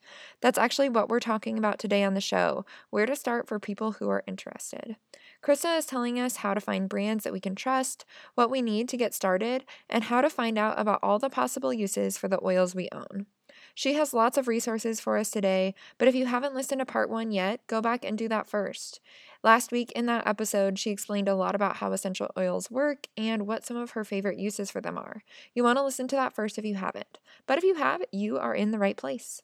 That's actually what we're talking about today on the show where to start for people who are interested. Krista is telling us how to find brands that we can trust, what we need to get started, and how to find out about all the possible uses for the oils we own. She has lots of resources for us today, but if you haven't listened to part one yet, go back and do that first. Last week in that episode, she explained a lot about how essential oils work and what some of her favorite uses for them are. You want to listen to that first if you haven't. But if you have, you are in the right place.